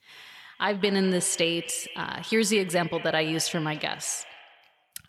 i've been in this state uh, here's the example that i use for my guests